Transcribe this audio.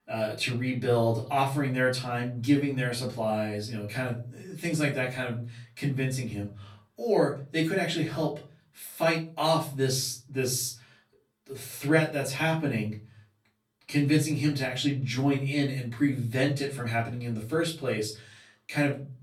to rebuild offering their time giving their supplies you know kind of things like that kind of convincing him or they could actually help fight off this this threat that's happening Convincing him to actually join in and prevent it from happening in the first place, kind of